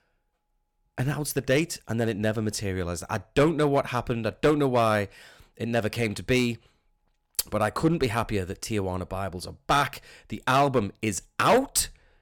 Announced the date, and then it never materialized. I don't know what happened. I don't know why it never came to be. But I couldn't be happier that Tijuana Bibles are back. The album is out.